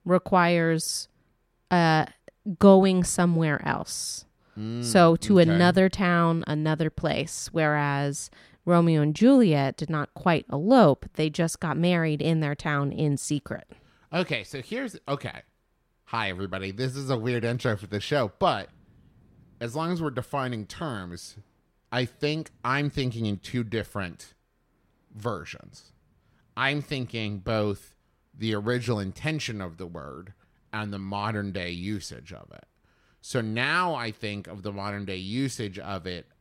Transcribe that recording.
requires uh going somewhere else. Mm, so to okay. another town, another place whereas Romeo and Juliet did not quite elope, they just got married in their town in secret. Okay, so here's okay. Hi everybody. This is a weird intro for the show, but as long as we're defining terms, I think I'm thinking in two different versions. I'm thinking both the original intention of the word and the modern day usage of it. So now I think of the modern day usage of it